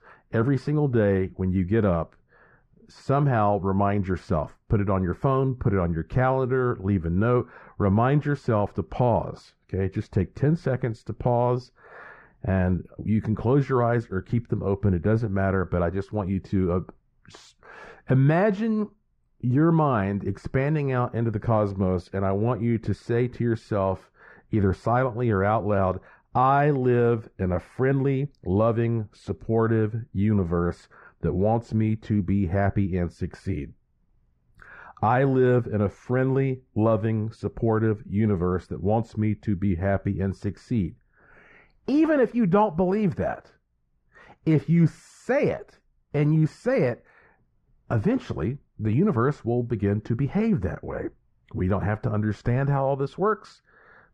every single day when you get up. Somehow remind yourself. Put it on your phone. Put it on your calendar. Leave a note. Remind yourself to pause. Okay, just take ten seconds to pause. And you can close your eyes or keep them open. It doesn't matter, but I just want you to uh, imagine your mind expanding out into the cosmos. And I want you to say to yourself, either silently or out loud, I live in a friendly, loving, supportive universe that wants me to be happy and succeed. I live in a friendly, loving, supportive universe that wants me to be happy and succeed even if you don't believe that if you say it and you say it eventually the universe will begin to behave that way we don't have to understand how all this works